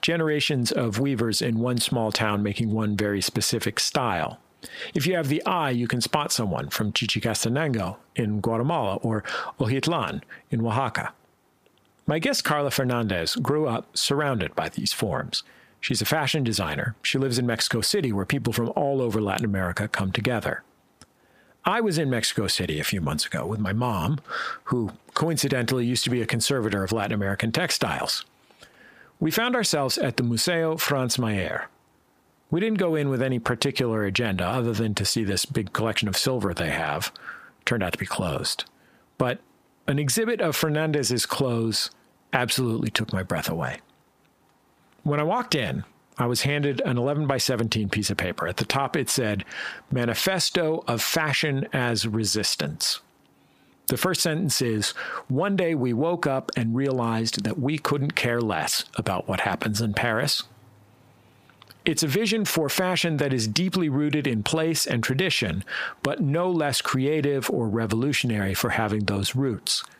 generations of weavers in one small town making one very specific style. If you have the eye, you can spot someone from Chichicastenango in Guatemala or Ojitlan in Oaxaca. My guest Carla Fernandez grew up surrounded by these forms. She's a fashion designer. She lives in Mexico City, where people from all over Latin America come together. I was in Mexico City a few months ago with my mom, who coincidentally used to be a conservator of Latin American textiles we found ourselves at the museo franz mayer we didn't go in with any particular agenda other than to see this big collection of silver they have turned out to be closed but an exhibit of fernandez's clothes absolutely took my breath away when i walked in i was handed an 11 by 17 piece of paper at the top it said manifesto of fashion as resistance the first sentence is, one day we woke up and realized that we couldn't care less about what happens in Paris. It's a vision for fashion that is deeply rooted in place and tradition, but no less creative or revolutionary for having those roots.